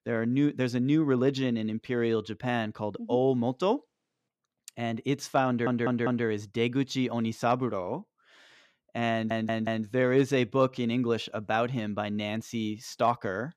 there are new there's a new religion in imperial japan called mm-hmm. omoto and its founder is deguchi onisaburo and there is a book in english about him by nancy stalker